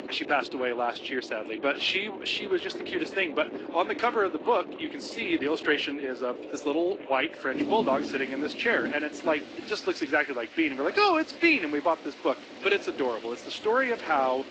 She passed away last year, sadly. But she she was just the cutest thing. But on the cover of the book, you can see the illustration is of this little white French bulldog sitting in this chair. And it's like, it just looks exactly like Bean. And we're like, oh, it's Bean. And we bought this book. But it's adorable. It's the story of how